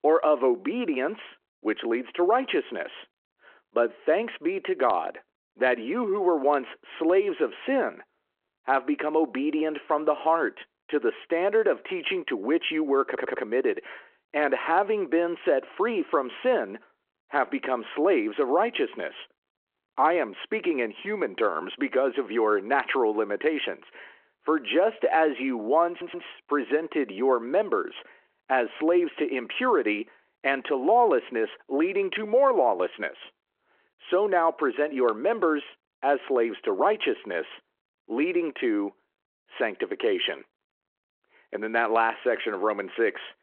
or of obedience, which leads to righteousness? But thanks be to God that you who were once slaves of sin have become obedient from the heart to the standard of teaching to which you were committed, and having been set free from sin, Have become slaves of righteousness. I am speaking in human terms because of your natural limitations. For just as you once presented your members as slaves to impurity and to lawlessness, leading to more lawlessness, so now present your members as slaves to righteousness, leading to sanctification. And then that last section of Romans 6